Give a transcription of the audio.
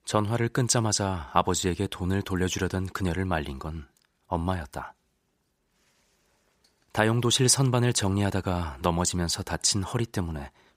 전화를 끊자마자 아버지에게 돈을 돌려주려던 그녀를 말린 건 엄마였다. 다용 도실 선반을 정리하다가 넘어지면서 다친 허리 때문에